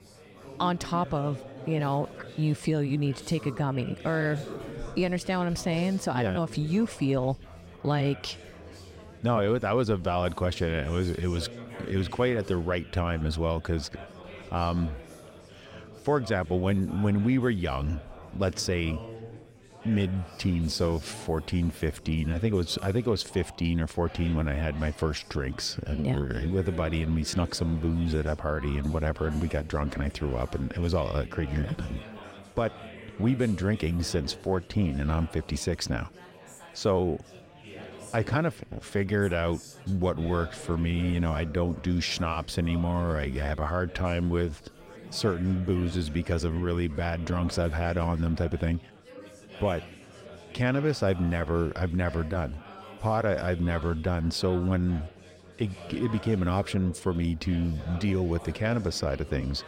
on top of, you know, you feel you need to take a gummy or you understand what I'm saying? So I yeah. don't know if you feel like. No, it was, that was a valid question. It was, it was, it was quite at the right time as well. Cause, um, for example when, when we were young let's say mid-teens so 14-15 I, I think it was 15 or 14 when i had my first drinks and yeah. we're with a buddy and we snuck some booze at a party and whatever and we got drunk and i threw up and it was all a crazy yeah. but we've been drinking since 14 and i'm 56 now so i kind of figured out what worked for me you know i don't do schnapps anymore i, I have a hard time with certain boozes because of really bad drunks i've had on them type of thing but cannabis i've never i've never done pot I, i've never done so when it, it became an option for me to deal with the cannabis side of things